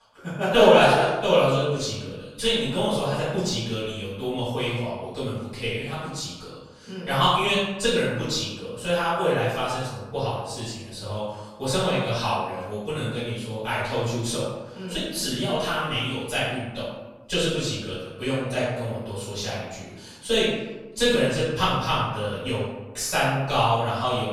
对我来说对我来说就是不及格的。所以你跟我说他在不及格里有多么辉煌，我根本不 care，因为他不及格。嗯，然后因为这个人不及格，所以他未来发生什么不好的事情的时候，我身为一个好人，我不能跟你说矮头就瘦。所以只要他没有在运动，就是不及格的，不用再跟我多说下一句了。嗯、所以这个人是胖胖的，有。三高，然后有